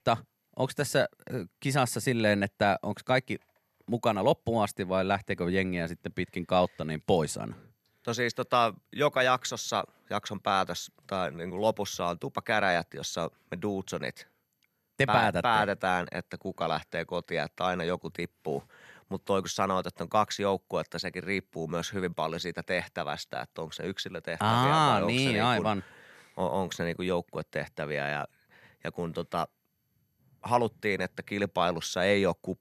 Onko tässä kisassa silleen, että onko kaikki mukana loppuun asti vai lähteekö jengiä sitten pitkin kautta niin poisana? No siis, tota, joka jaksossa, jakson päätös tai niin kuin lopussa on tupa käräjät, jossa me Doodsonit te päätetään, että kuka lähtee kotiin, että aina joku tippuu. Mutta toi kun sanoit, että on kaksi joukkuetta, että sekin riippuu myös hyvin paljon siitä tehtävästä, että onko se yksilötehtäviä niin vai onko niin, se, niin kuin, aivan. On, onko se niin kuin joukkuetehtäviä. Ja, ja kun tota, haluttiin, että kilpailussa ei ole